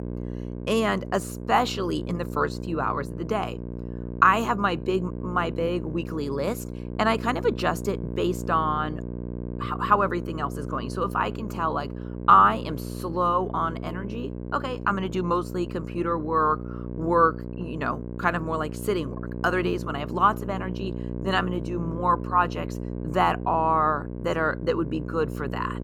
and especially in the first few hours of the day i have my big my big weekly list and i kind of adjust it based on how, how everything else is going so if i can tell like i am slow on energy okay i'm gonna do mostly computer work Work, you know, kind of more like sitting work. Other days, when I have lots of energy, then I'm going to do more projects that are, that are, that would be good for that.